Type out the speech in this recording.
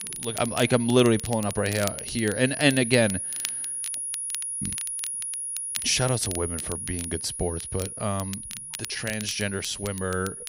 look i'm like i'm literally pulling up right here here and and again shout out to women for being good sports but um the transgender swimmer